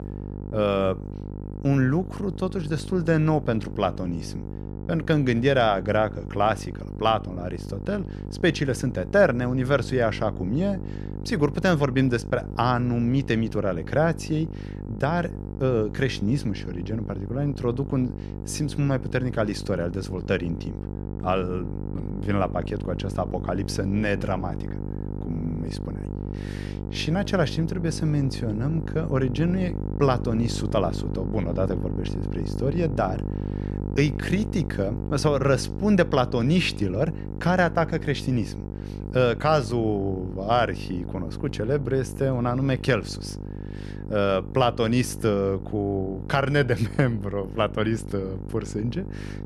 Uh, un lucru totuși destul de nou pentru platonism. Pentru că în gândirea greacă, clasică, la Platon, la Aristotel, speciile sunt eterne, universul e așa cum e. Sigur, putem vorbim despre anumite mituri ale creației, dar uh, creștinismul și origenul, în particular introduc un simț mult mai puternic al istoriei, al dezvoltării în timp. Al, vin la pachet cu această apocalipsă nedramatică, cum îi spuneai. Și, în același timp, trebuie să menționăm că originul e platonist 100%. Bun, odată că vorbește despre istorie, dar îi critică sau răspunde platoniștilor care atacă creștinismul. Cazul arhii cunoscut, celebre, este un anume Kelsus. Platonist cu carne de membru, platonist pur sânge,